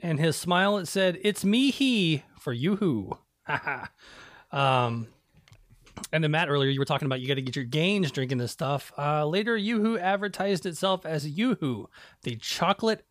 and his smile. It said, "It's me, he for YooHoo." um, and then Matt, earlier, you were talking about you got to get your gains drinking this stuff uh, later. YooHoo advertised itself as YooHoo, the chocolate